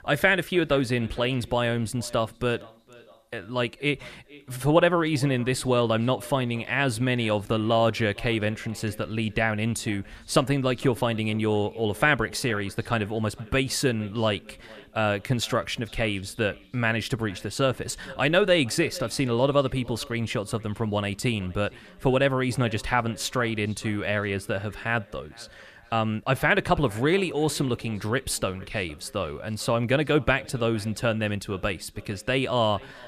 i found a few of those in plains biomes and stuff but like it for whatever reason in this world i'm not finding as many of the larger cave entrances that lead down into something like you're finding in your all of fabric series the kind of almost basin like uh construction of caves that manage to breach the surface i know they exist i've seen a lot of other people's screenshots of them from 118 but for whatever reason i just haven't strayed into areas that have had those um, I found a couple of really awesome-looking dripstone caves, though, and so I'm going to go back to those and turn them into a base because they are